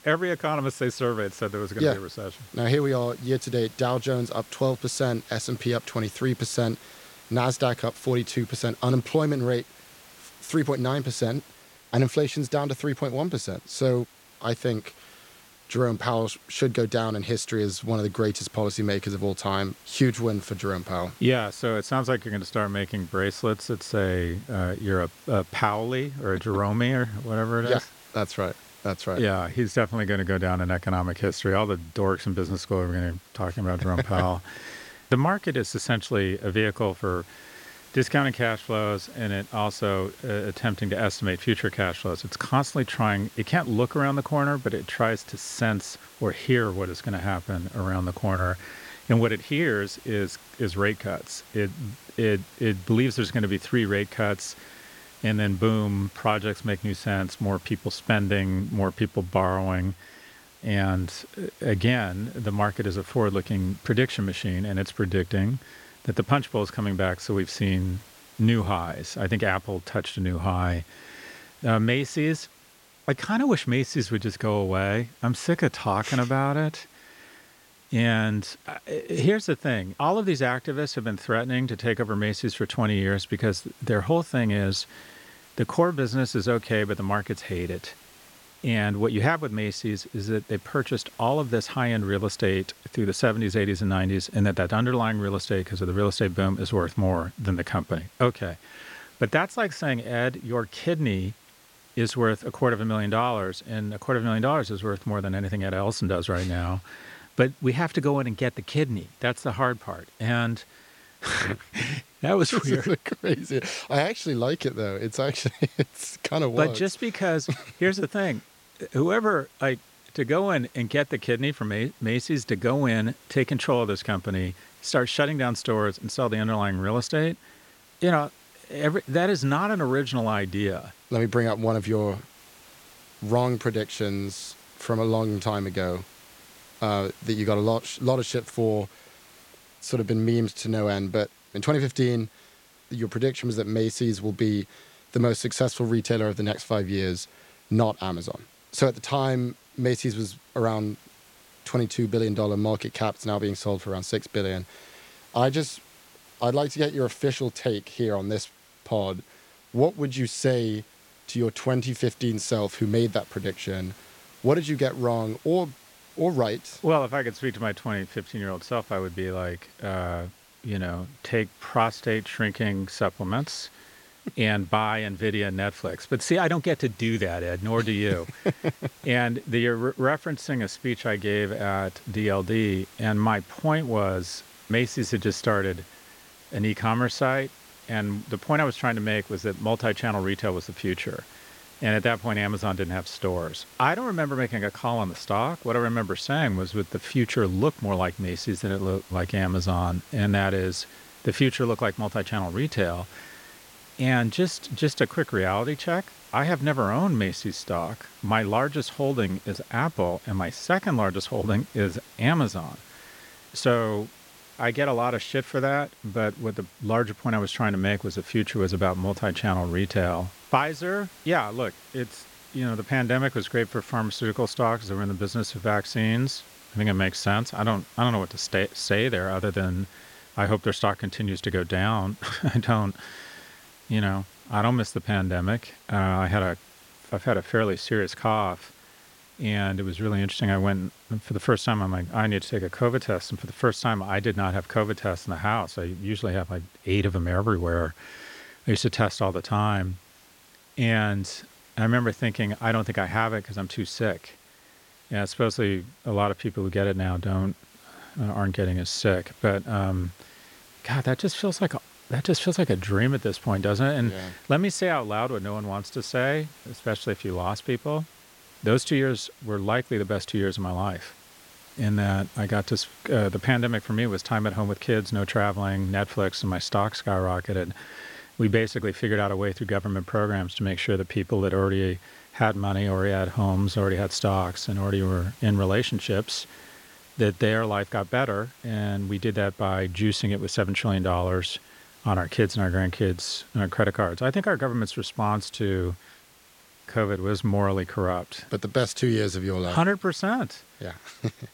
economist they surveyed said there was going to yeah. be a recession now here we are year to date dow jones up 12% s&p up 23% nasdaq up 42% unemployment rate f- 3.9% and inflation's down to 3.1% so i think Jerome Powell sh- should go down in history as one of the greatest policymakers of all time. Huge win for Jerome Powell. Yeah. So it sounds like you're going to start making bracelets that say uh, you're a, a Powley or a Jerome or whatever it is. Yeah. That's right. That's right. Yeah. He's definitely going to go down in economic history. All the dorks in business school are going to be talking about Jerome Powell. The market is essentially a vehicle for. Discounting cash flows and it also uh, attempting to estimate future cash flows. It's constantly trying. It can't look around the corner, but it tries to sense or hear what is going to happen around the corner. And what it hears is is rate cuts. It, it, it believes there's going to be three rate cuts, and then boom, projects make new sense, more people spending, more people borrowing. And again, the market is a forward looking prediction machine and it's predicting that the punch bowl is coming back. So we've seen new highs. I think Apple touched a new high. Uh, Macy's, I kind of wish Macy's would just go away. I'm sick of talking about it. And here's the thing all of these activists have been threatening to take over Macy's for 20 years because their whole thing is the core business is okay, but the markets hate it. And what you have with Macy's is that they purchased all of this high-end real estate through the '70s, '80s, and '90s, and that that underlying real estate, because of the real estate boom, is worth more than the company. Okay, but that's like saying Ed, your kidney is worth a quarter of a million dollars, and a quarter of a million dollars is worth more than anything Ed Ellison does right now. But we have to go in and get the kidney. That's the hard part. And that was really crazy. I actually like it though. It's actually it's kind of. Works. But just because here's the thing. whoever i to go in and get the kidney from macy's to go in take control of this company start shutting down stores and sell the underlying real estate you know every, that is not an original idea let me bring up one of your wrong predictions from a long time ago uh, that you got a lot, lot of shit for sort of been memes to no end but in 2015 your prediction was that macy's will be the most successful retailer of the next 5 years not amazon so at the time, Macy's was around $22 billion market caps, now being sold for around $6 billion. I just, I'd like to get your official take here on this pod. What would you say to your 2015 self who made that prediction? What did you get wrong or, or right? Well, if I could speak to my 2015 year old self, I would be like, uh, you know, take prostate shrinking supplements. And buy Nvidia, and Netflix, but see, I don't get to do that, Ed. Nor do you. and you're referencing a speech I gave at DLD, and my point was Macy's had just started an e-commerce site, and the point I was trying to make was that multi-channel retail was the future. And at that point, Amazon didn't have stores. I don't remember making a call on the stock. What I remember saying was, "Would the future look more like Macy's than it looked like Amazon?" And that is, the future looked like multi-channel retail. And just just a quick reality check: I have never owned Macy's stock. My largest holding is Apple, and my second largest holding is Amazon. So I get a lot of shit for that. But what the larger point I was trying to make was the future was about multi-channel retail. Pfizer, yeah, look, it's you know the pandemic was great for pharmaceutical stocks they were in the business of vaccines. I think it makes sense. I don't I don't know what to stay, say there other than I hope their stock continues to go down. I don't. You know, I don't miss the pandemic. Uh, I had a, I've had a fairly serious cough, and it was really interesting. I went for the first time. I'm like, I need to take a COVID test, and for the first time, I did not have COVID tests in the house. I usually have like eight of them everywhere. I used to test all the time, and I remember thinking, I don't think I have it because I'm too sick. Yeah, especially a lot of people who get it now don't uh, aren't getting as sick. But um, God, that just feels like. A, that just feels like a dream at this point, doesn't it? And yeah. let me say out loud what no one wants to say, especially if you lost people. Those two years were likely the best two years of my life. In that, I got to uh, the pandemic for me was time at home with kids, no traveling, Netflix, and my stock skyrocketed. We basically figured out a way through government programs to make sure that people that already had money, already had homes, already had stocks, and already were in relationships, that their life got better. And we did that by juicing it with $7 trillion. On our kids and our grandkids and our credit cards. I think our government's response to COVID was morally corrupt. But the best two years of your life, hundred percent. Yeah.